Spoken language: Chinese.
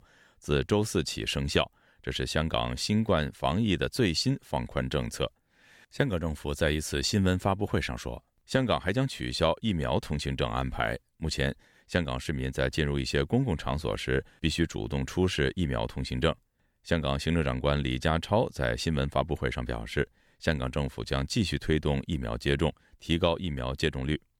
自周四起生效。这是香港新冠防疫的最新放宽政策。香港政府在一次新闻发布会上说，香港还将取消疫苗通行证安排。目前，香港市民在进入一些公共场所时必须主动出示疫苗通行证。香港行政长官李家超在新闻发布会上表示，香港政府将继续推动疫苗接种，提高疫苗接种率